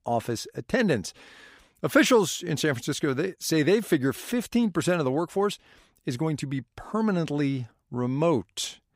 office attendance. Officials in San Francisco they say they figure 15% of the workforce is going to be permanently remote.